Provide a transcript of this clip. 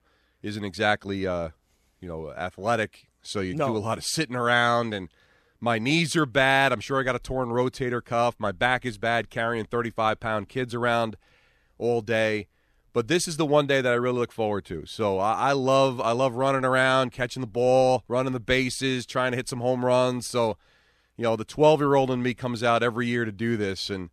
Isn't exactly, uh, you know, athletic. So you no. do a lot of sitting around, and my knees are bad. I'm sure I got a torn rotator cuff. My back is bad carrying 35 pound kids around all day. But this is the one day that I really look forward to. So I-, I love, I love running around, catching the ball, running the bases, trying to hit some home runs. So, you know, the 12 year old in me comes out every year to do this. And